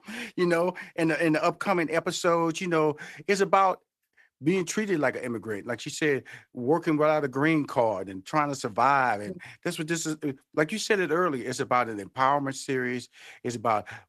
you know and in, in the upcoming episodes you know it's about Being treated like an immigrant, like she said, working without a green card and trying to survive. And that's what this is like you said it earlier it's about an empowerment series. It's about